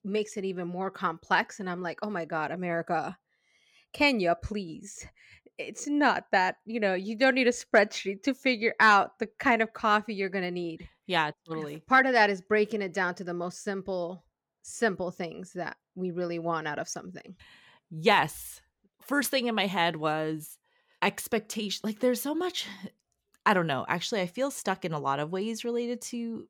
makes it even more complex. And I'm like, oh my God, America, Kenya, please. It's not that, you know, you don't need a spreadsheet to figure out the kind of coffee you're going to need. Yeah, totally. Part of that is breaking it down to the most simple, simple things that we really want out of something. Yes. First thing in my head was expectation. Like there's so much, I don't know. Actually, I feel stuck in a lot of ways related to